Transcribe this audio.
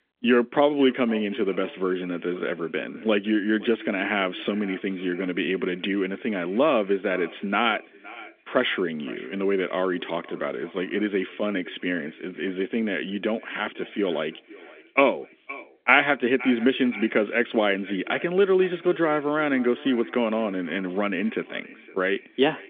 you're probably coming into the best version that there's ever been. Like you're you're just going to have so many things you're going to be able to do. And the thing I love is that it's not pressuring you in the way that Ari talked about it. It's like it is a fun experience. It's is a thing that you don't have to feel like. Oh, I have to hit these missions because X, Y, and Z. I can literally just go drive around and go see what's going on and, and run into things, right? Yeah,